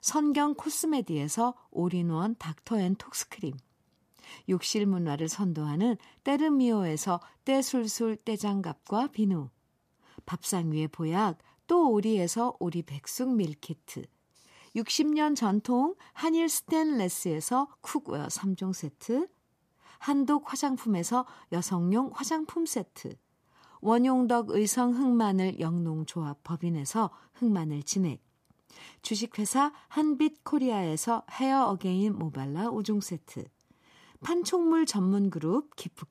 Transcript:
선경 코스메디에서 올인원 닥터앤톡스크림 욕실 문화를 선도하는 떼르미오에서 떼술술 떼장갑과 비누 밥상위에 보약 또오리에서 오리백숙 밀키트 60년 전통 한일 스텐레스에서 쿡웨어 3종세트 한독 화장품에서 여성용 화장품세트 원용덕 의성 흑마늘 영농조합 법인에서 흑마늘 진액 주식회사 한빛코리아에서 헤어 어게인 모발라 우종 세트. 판촉물 전문 그룹